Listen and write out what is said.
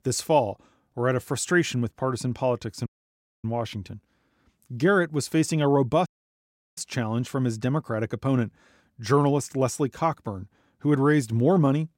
this fall or out of frustration with partisan politics in washington. Garrett was facing a robust challenge from his Democratic opponent, journalist Leslie Cockburn, who had raised more money